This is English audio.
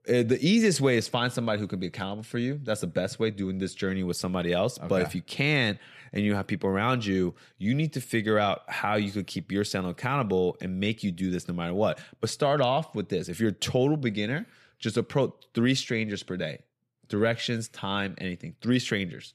the easiest way is find somebody who can be accountable for you that's the best way doing this journey with somebody else okay. but if you can't and you have people around you you need to figure out how you could keep yourself accountable and make you do this no matter what but start off with this if you're a total beginner just approach 3 strangers per day directions time anything 3 strangers